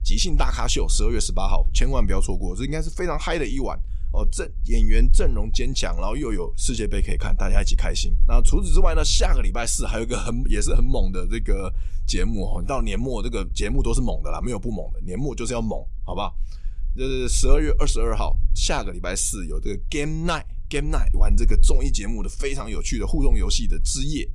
即兴大咖秀，十二月十八号，千万不要错过，这应该是非常嗨的一晚哦。阵演员阵容坚强，然后又有世界杯可以看，大家一起开心。那除此之外呢，下个礼拜四还有一个很也是很猛的这个节目哦。你到年末这个节目都是猛的啦，没有不猛的，年末就是要猛，好不好？呃，十二月二十二号，下个礼拜四有这个 Game Night，Game Night 玩这个综艺节目的非常有趣的互动游戏的之夜